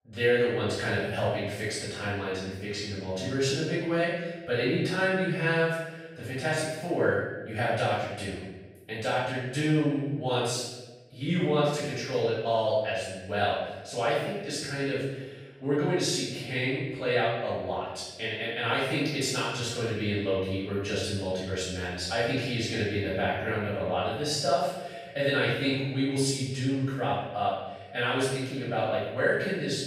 they're the ones kind of helping fix the timelines and fixing the multiverse in a big way. But anytime you have the Fantastic Four, you have Doctor Doom and Doctor Doom wants, he wants to control it all as well. So I think this kind of We're going to see Kang play out a lot, and and and I think it's not just going to be in Loki or just in Multiverse of Madness. I think he is going to be in the background of a lot of this stuff, and then I think we will see Doom crop up. And I was thinking about like where can this